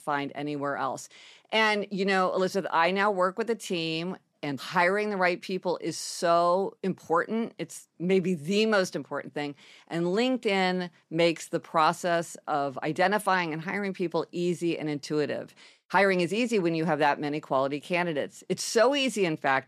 find anywhere else. And, you know, Elizabeth, I now work with a team, and hiring the right people is so important. It's maybe the most important thing. And LinkedIn makes the process of identifying and hiring people easy and intuitive. Hiring is easy when you have that many quality candidates. It's so easy, in fact,